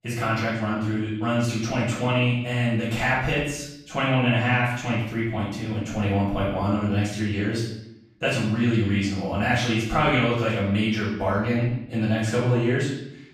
His contract run through runs through 2020, and the cap hits. 21.5 23.2 and 21.1 over the next three years that's really reasonable and actually it's probably going to look like a major bargain in the next couple of years